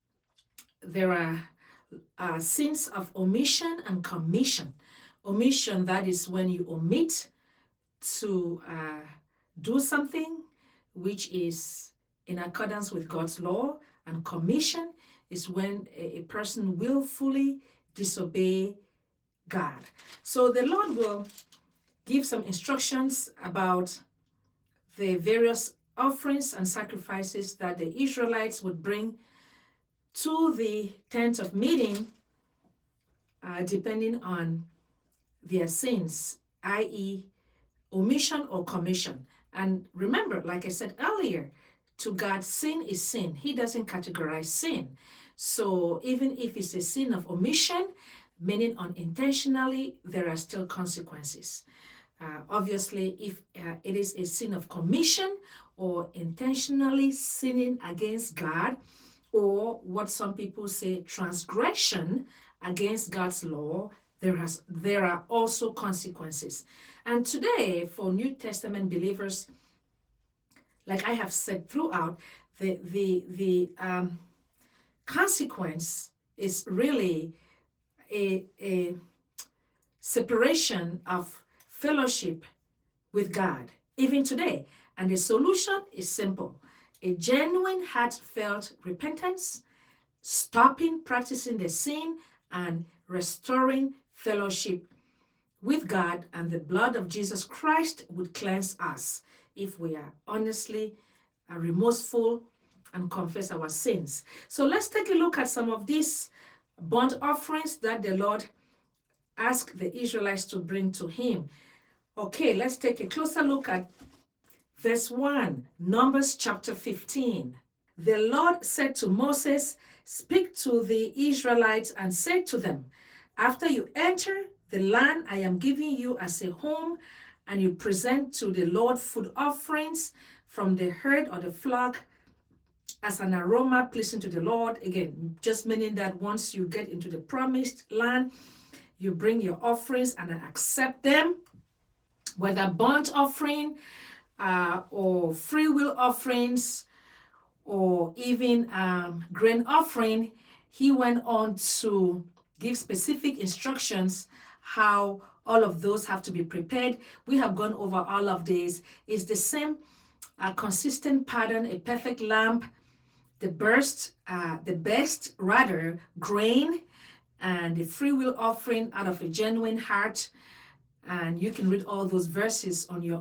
there are uh, sins of omission and commission. Omission, that is when you omit to uh, do something which is in accordance with God's law, and commission is when a person willfully disobey God. So the Lord will give some instructions about the various offerings and sacrifices that the Israelites would bring to the tent of meeting, uh, depending on. Their sins, i.e., omission or commission. And remember, like I said earlier, to God, sin is sin. He doesn't categorize sin. So even if it's a sin of omission, meaning unintentionally, there are still consequences. Uh, obviously, if uh, it is a sin of commission or intentionally sinning against God, or what some people say, transgression against God's law, there has, there are also consequences, and today for New Testament believers, like I have said throughout, the the the um, consequence is really a a separation of fellowship with God, even today. And the solution is simple: a genuine, heartfelt repentance, stopping practicing the sin, and restoring. Fellowship with God and the blood of Jesus Christ would cleanse us if we are honestly remorseful and confess our sins. So let's take a look at some of these bond offerings that the Lord asked the Israelites to bring to him. Okay, let's take a closer look at verse 1, Numbers chapter 15. The Lord said to Moses, Speak to the Israelites and say to them, after you enter the land, I am giving you as a home, and you present to the Lord food offerings from the herd or the flock as an aroma pleasing to the Lord. Again, just meaning that once you get into the promised land, you bring your offerings and I accept them. Whether burnt offering uh, or freewill offerings or even um, grain offering, he went on to. Give specific instructions how all of those have to be prepared. We have gone over all of these. It's the same, a consistent pattern. A perfect lamp, the best, uh, the best rather grain, and a free will offering out of a genuine heart. And you can read all those verses on your